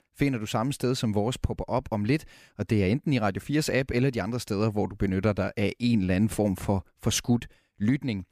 finder du samme sted som vores popper op om lidt. Og det er enten i Radio 4's app eller de andre steder, hvor du benytter dig af en eller anden form for, for skudt lytning.